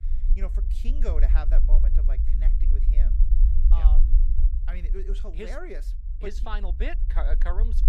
you know, for Kingo to have that moment of like connecting with him. Yeah. Um, I mean, it, it was hilarious. His, but his he... final bit, Kar-